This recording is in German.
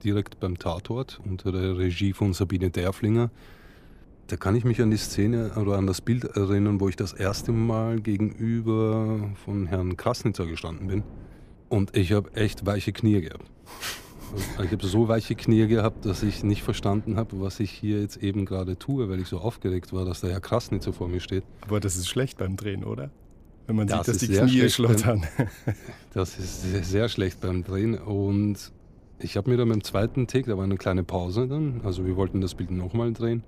direkt beim Tatort unter der Regie von Sabine Derflinger. Da kann ich mich an die Szene oder an das Bild erinnern, wo ich das erste Mal gegenüber von Herrn Krasnitzer gestanden bin. Und ich habe echt weiche Knie gehabt. Ich habe so weiche Knie gehabt, dass ich nicht verstanden habe, was ich hier jetzt eben gerade tue, weil ich so aufgeregt war, dass da ja krass nicht so vor mir steht. Aber das ist schlecht beim Drehen, oder? Wenn man das sieht, dass die Knie schlottern. Das ist sehr, sehr schlecht beim Drehen. Und ich habe mir dann beim zweiten Tick, da war eine kleine Pause dann, also wir wollten das Bild nochmal drehen,